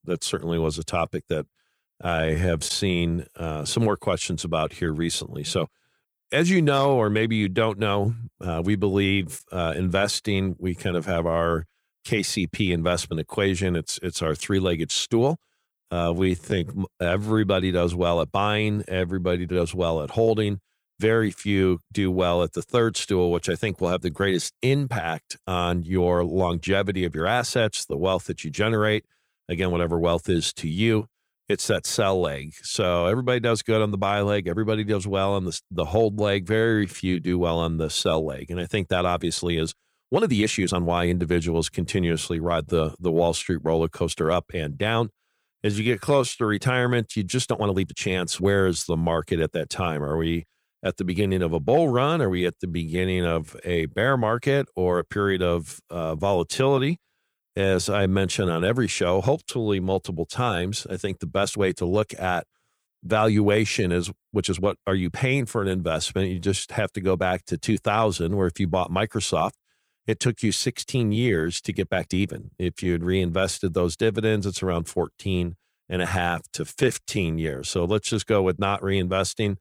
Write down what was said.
that certainly was a topic that i have seen uh, some more questions about here recently so as you know or maybe you don't know uh, we believe uh, investing we kind of have our kcp investment equation it's it's our three-legged stool uh, we think everybody does well at buying everybody does well at holding very few do well at the third stool, which I think will have the greatest impact on your longevity of your assets, the wealth that you generate. Again, whatever wealth is to you, it's that sell leg. So everybody does good on the buy leg, everybody does well on the, the hold leg. Very few do well on the sell leg. And I think that obviously is one of the issues on why individuals continuously ride the, the Wall Street roller coaster up and down. As you get close to retirement, you just don't want to leave the chance. Where is the market at that time? Are we at the beginning of a bull run? Are we at the beginning of a bear market or a period of uh, volatility? As I mentioned on every show, hopefully multiple times, I think the best way to look at valuation is, which is what are you paying for an investment? You just have to go back to 2000, where if you bought Microsoft, it took you 16 years to get back to even. If you had reinvested those dividends, it's around 14 and a half to 15 years. So let's just go with not reinvesting